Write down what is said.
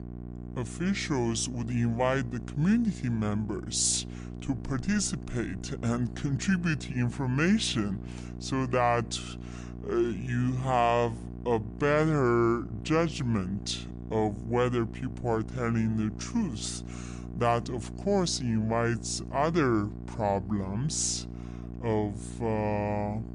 officials would invite the community members to participate and contribute information so that uh, you have a better judgment of whether people are telling the truth. that, of course, invites other problems of uh,